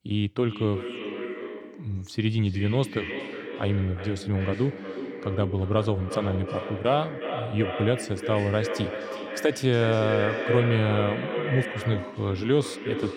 И только в середине 90-х, а именно в 97-м году, когда был образован национальный парк Угра, ее популяция стала расти. Кстати, кроме мускусных желез,